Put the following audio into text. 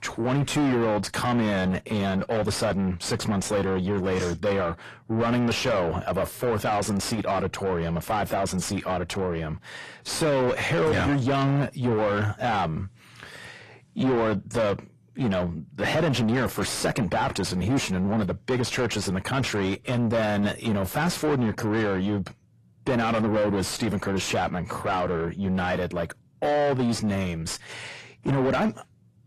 22 year olds come in and all of a sudden six months later a year later they are running the show of a 4000 seat auditorium a 5000 seat auditorium so harold yeah. you're young you're um, you the you know, the head engineer for Second Baptist in Houston and one of the biggest churches in the country. And then, you know, fast forward in your career, you've been out on the road with Stephen Curtis, Chapman, Crowder, United, like all these names. You know, what I'm